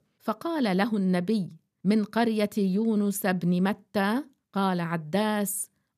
فقال له النبي من قريه يونس بن متى قال عداس